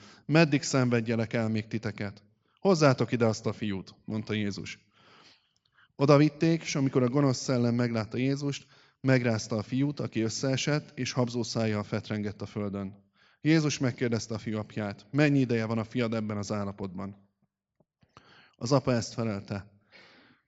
meddig szenvedjelek el még titeket. Hozzátok ide azt a fiút, mondta Jézus. Oda vitték, és amikor a gonosz szellem meglátta Jézust, megrázta a fiút, aki összeesett, és habzó a fetrengett a földön. Jézus megkérdezte a fiú apját, mennyi ideje van a fiad ebben az állapotban. Az apa ezt felelte,